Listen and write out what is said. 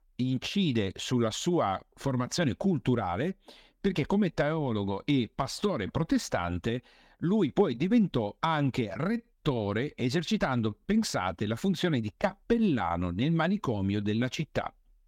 incide sulla sua formazione culturale perché, come teologo e pastore protestante, lui poi diventò anche rettore. Esercitando pensate la funzione di cappellano nel manicomio della città.